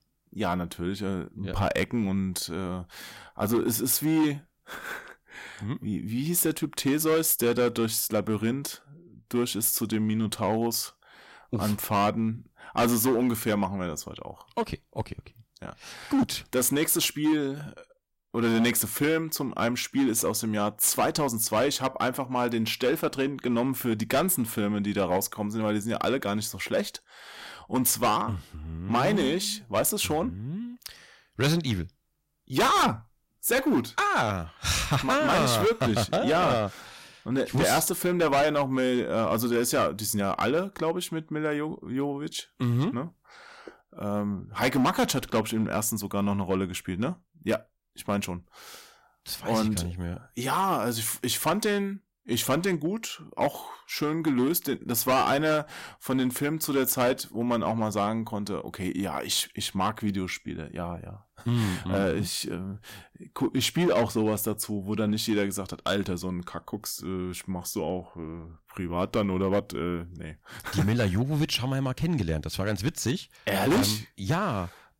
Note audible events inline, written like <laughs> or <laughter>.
Ja, natürlich. Äh, ein ja. paar Ecken und äh, also es ist wie, <laughs> mhm. wie. Wie hieß der Typ Theseus, der da durchs Labyrinth. Durch ist zu dem Minotaurus am Faden. Also, so ungefähr machen wir das heute auch. Okay, okay, okay. Ja. Gut. Das nächste Spiel oder der nächste Film zum Spiel ist aus dem Jahr 2002. Ich habe einfach mal den stellvertretend genommen für die ganzen Filme, die da rauskommen sind, weil die sind ja alle gar nicht so schlecht. Und zwar mhm. meine ich, weißt du es schon? Mhm. Resident Evil. Ja! Sehr gut! Ah! Ma- meine ich wirklich? <laughs> ja! Und der, der erste Film, der war ja noch mit, also der ist ja, die sind ja alle, glaube ich, mit Mila Jorowitsch. Mhm. Ne? Ähm, Heike Makatsch hat, glaube ich, im ersten sogar noch eine Rolle gespielt, ne? Ja, ich meine schon. Das weiß Und ich gar nicht mehr. Ja, also ich, ich fand den, ich fand den gut, auch schön gelöst. Das war einer von den Filmen zu der Zeit, wo man auch mal sagen konnte: Okay, ja, ich, ich mag Videospiele, ja, ja. Mm, mm, äh, ich äh, ich spiele auch sowas dazu, wo dann nicht jeder gesagt hat Alter, so ein Kack guckst, äh, Ich machst du so auch äh, privat dann oder was? Äh, nee. Die Mila <laughs> haben wir ja mal kennengelernt. Das war ganz witzig. Ehrlich? Ähm, ja.